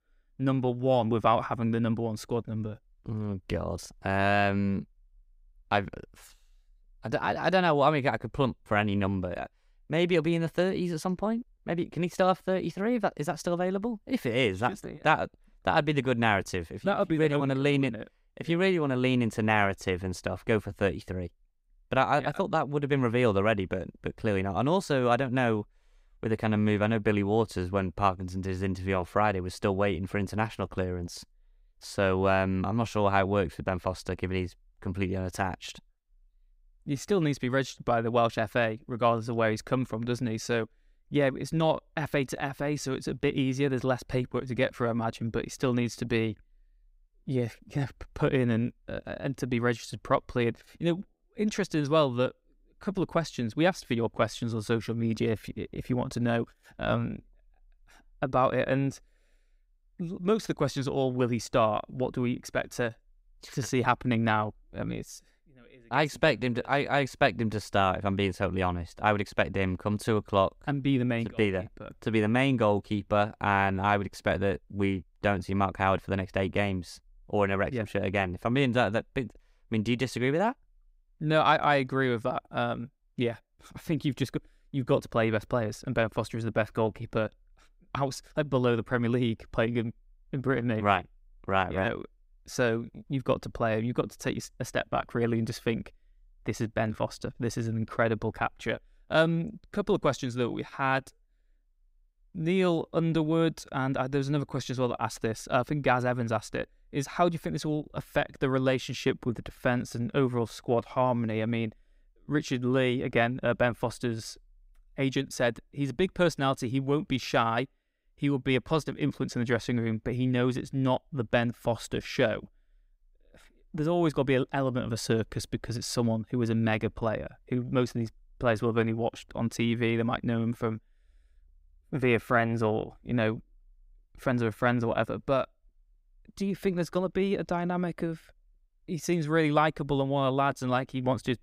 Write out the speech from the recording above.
number one without having the number one squad number oh god um i've I don't, I, I don't know what i mean i could plump for any number maybe it'll be in the 30s at some point maybe can he still have 33 is that still available if it is that, it, yeah. that that that'd be the good narrative if you, if you be really want to lean minute. in it if you really want to lean into narrative and stuff go for 33 but i, yeah. I thought that would have been revealed already but but clearly not and also i don't know with a kind of move, I know Billy Waters, when Parkinson did his interview on Friday, was still waiting for international clearance. So um, I'm not sure how it works with Ben Foster, given he's completely unattached. He still needs to be registered by the Welsh FA, regardless of where he's come from, doesn't he? So yeah, it's not FA to FA, so it's a bit easier. There's less paperwork to get through, I imagine, but he still needs to be yeah, yeah put in and uh, and to be registered properly. And, you know, interesting as well that couple of questions we asked for your questions on social media. If you, if you want to know um, about it, and l- most of the questions are, all, will he start? What do we expect to to see happening now? I mean, it's you know, it is I expect him to. I, I expect him to start. If I'm being totally honest, I would expect him come two o'clock and be the main to goalkeeper. be the, to be the main goalkeeper. And I would expect that we don't see Mark Howard for the next eight games or in a yeah. shirt again. If I'm being that, that, I mean, do you disagree with that? No, I, I agree with that. Um, yeah, I think you've just got, you've got to play your best players, and Ben Foster is the best goalkeeper. I was like below the Premier League playing in, in Britain, right, right, you right. Know. So you've got to play. You've got to take a step back, really, and just think, this is Ben Foster. This is an incredible capture. A um, couple of questions that we had, Neil Underwood, and uh, there was another question as well that asked this. Uh, I think Gaz Evans asked it is how do you think this will affect the relationship with the defence and overall squad harmony? i mean, richard lee, again, uh, ben foster's agent said he's a big personality, he won't be shy, he will be a positive influence in the dressing room, but he knows it's not the ben foster show. there's always got to be an element of a circus because it's someone who is a mega player, who most of these players will have only watched on tv. they might know him from via friends or, you know, friends of friends or whatever, but. Do you think there's going to be a dynamic of he seems really likeable and one of the lads, and like he wants to just